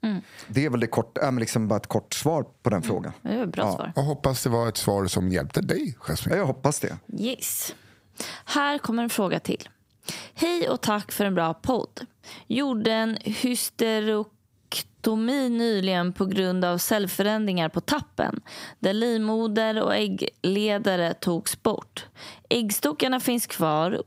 Mm. Det är väl det kort, äh, liksom bara ett kort svar på den frågan. Mm, bra ja. svar. Jag hoppas det var ett svar som hjälpte dig, ja, Jag hoppas det. Yes. Här kommer en fråga till. Hej och tack för en bra podd. Gjorde en hysteroktomi nyligen på grund av cellförändringar på tappen. Där limoder och äggledare togs bort. Äggstockarna finns kvar